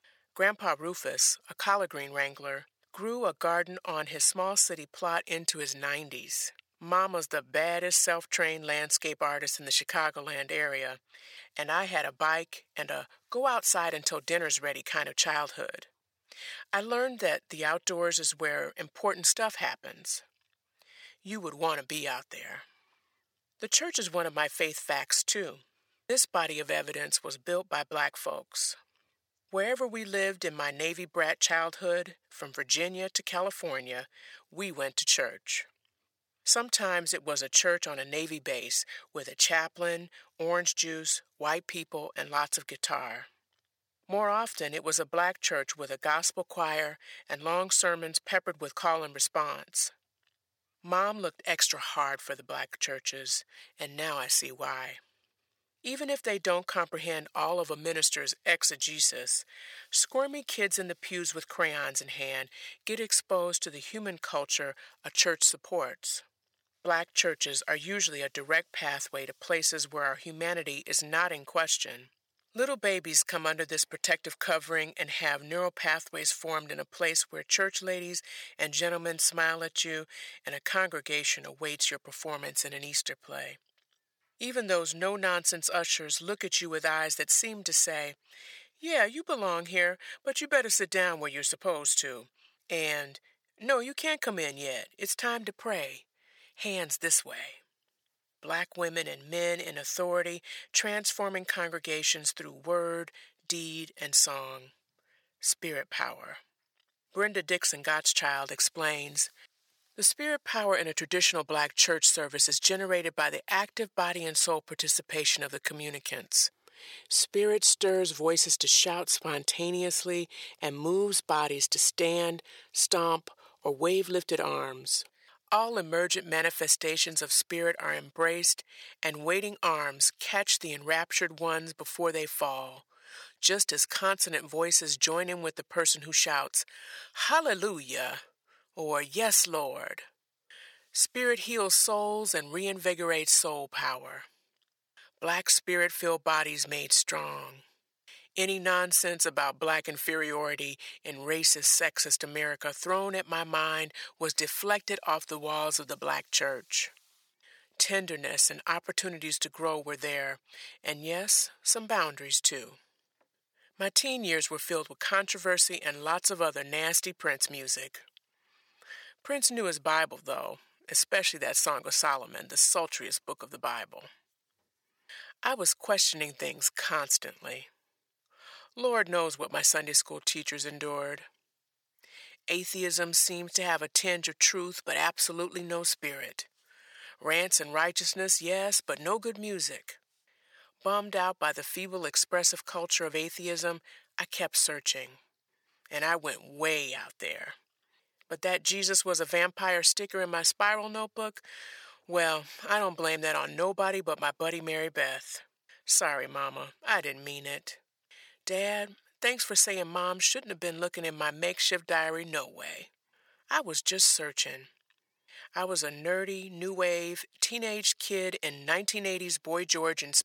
grandpa rufus a collard green wrangler grew a garden on his small city plot into his nineties Mama's the baddest self trained landscape artist in the Chicagoland area, and I had a bike and a go outside until dinner's ready kind of childhood. I learned that the outdoors is where important stuff happens. You would want to be out there. The church is one of my faith facts, too. This body of evidence was built by black folks. Wherever we lived in my Navy brat childhood, from Virginia to California, we went to church. Sometimes it was a church on a Navy base with a chaplain, orange juice, white people, and lots of guitar. More often it was a black church with a gospel choir and long sermons peppered with call and response. Mom looked extra hard for the black churches, and now I see why. Even if they don't comprehend all of a minister's exegesis, squirmy kids in the pews with crayons in hand get exposed to the human culture a church supports. Black churches are usually a direct pathway to places where our humanity is not in question. Little babies come under this protective covering and have neural pathways formed in a place where church ladies and gentlemen smile at you and a congregation awaits your performance in an Easter play. Even those no nonsense ushers look at you with eyes that seem to say, Yeah, you belong here, but you better sit down where you're supposed to. And, No, you can't come in yet. It's time to pray. Hands this way. Black women and men in authority transforming congregations through word, deed, and song. Spirit power. Brenda Dixon Gottschild explains The spirit power in a traditional black church service is generated by the active body and soul participation of the communicants. Spirit stirs voices to shout spontaneously and moves bodies to stand, stomp, or wave lifted arms. All emergent manifestations of spirit are embraced and waiting arms catch the enraptured ones before they fall, just as consonant voices join in with the person who shouts, Hallelujah! or, Yes, Lord! Spirit heals souls and reinvigorates soul power. Black spirit filled bodies made strong. Any nonsense about black inferiority in racist, sexist America thrown at my mind was deflected off the walls of the black church. Tenderness and opportunities to grow were there, and yes, some boundaries too. My teen years were filled with controversy and lots of other nasty Prince music. Prince knew his Bible, though, especially that Song of Solomon, the sultriest book of the Bible. I was questioning things constantly. Lord knows what my Sunday school teachers endured. Atheism seems to have a tinge of truth, but absolutely no spirit. Rants and righteousness, yes, but no good music. Bummed out by the feeble, expressive culture of atheism, I kept searching. And I went way out there. But that Jesus was a vampire sticker in my spiral notebook, well, I don't blame that on nobody but my buddy Mary Beth. Sorry, Mama, I didn't mean it. Dad, thanks for saying mom shouldn't have been looking in my makeshift diary, no way. I was just searching. I was a nerdy, new wave, teenage kid in 1980s Boy George